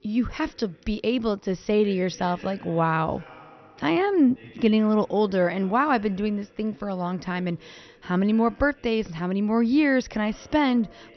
you have to be able to say to yourself like, "Wow, I am getting a little older and wow, I've been doing this thing for a long time and how many more birthdays and how many more years can I spend